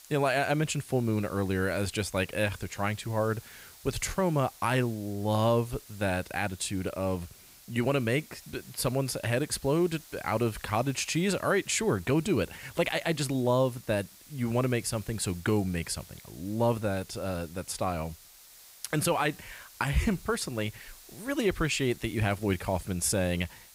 you know like I mentioned Full Moon earlier as just like, eh, they're trying too hard. With Trauma, I love that attitude of. You want to make someone's head explode out of cottage cheese? All right, sure. Go do it. Like, I, I just love that you want to make something. So go make something. I love that uh, that style. And so I, I personally really appreciate that you have Lloyd Kaufman saying,